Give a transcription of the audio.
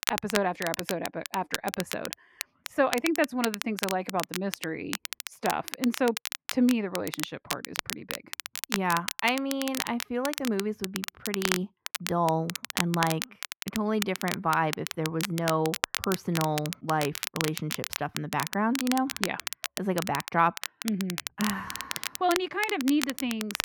episode after episode epi- after episode. So I think that's one of the things I like about the mystery stuff. And so to me, the relationship part is pretty big. Yeah, I mean, I feel like the movies would be pretty dull and like a totally different vibe if there was no personal life, relationship stuff in the background, you know? Yeah, It's like a backdrop. Mm-hmm. well, and you kind of need the things.